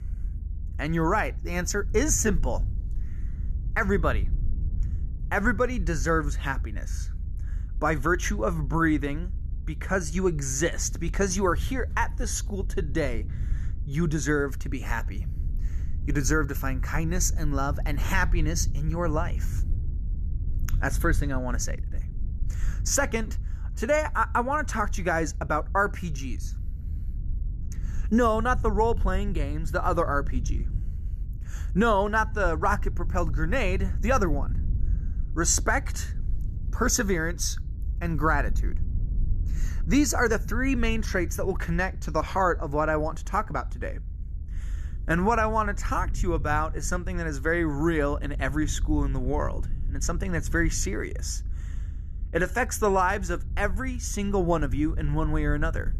And you're right, the answer is simple. Everybody, everybody deserves happiness. By virtue of breathing, because you exist, because you are here at this school today, you deserve to be happy. You deserve to find kindness and love and happiness in your life. That's the first thing I wanna to say today. Second, today I wanna to talk to you guys about RPGs. No, not the role playing games, the other RPG. No, not the rocket propelled grenade, the other one. Respect, perseverance, and gratitude. These are the three main traits that will connect to the heart of what I want to talk about today. And what I want to talk to you about is something that is very real in every school in the world. And it's something that's very serious. It affects the lives of every single one of you in one way or another.